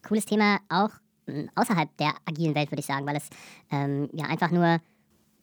cooles Thema, auch mh, außerhalb der agilen Welt, würde ich sagen, weil es ähm, ja einfach nur